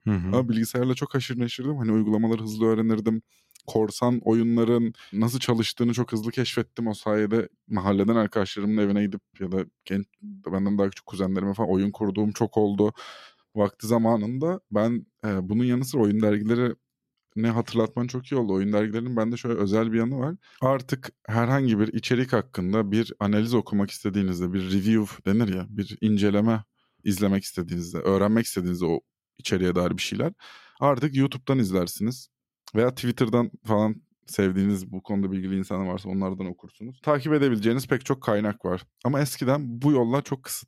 Hı hı. Ama bilgisayarla çok haşır neşirdim. Hani uygulamaları hızlı öğrenirdim. Korsan oyunların nasıl çalıştığını çok hızlı keşfettim. O sayede mahalleden arkadaşlarımın evine gidip ya da genç, benden daha küçük kuzenlerime falan oyun kurduğum çok oldu. Vakti zamanında ben e, bunun yanı sıra oyun dergileri ne hatırlatman çok iyi oldu. Oyun dergilerinin bende şöyle özel bir yanı var. Artık herhangi bir içerik hakkında bir analiz okumak istediğinizde bir review denir ya bir inceleme İzlemek istediğinizde, öğrenmek istediğiniz o içeriye dair bir şeyler artık YouTube'dan izlersiniz veya Twitter'dan falan sevdiğiniz bu konuda bilgili insan varsa onlardan okursunuz. Takip edebileceğiniz pek çok kaynak var ama eskiden bu yollar çok